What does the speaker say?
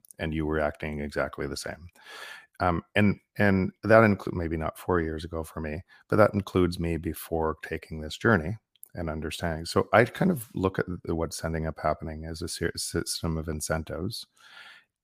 and you were acting exactly the same. Um, and and that includes maybe not four years ago for me, but that includes me before taking this journey and understanding. So I kind of look at what's ending up happening as a ser- system of incentives,